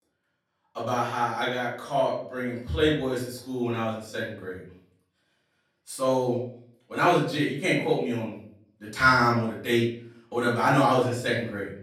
about how I got caught bringing Playboys to school when I was in second grade. So when I was a jit, you can't quote me on the time or the date or whatever. But I know I was in second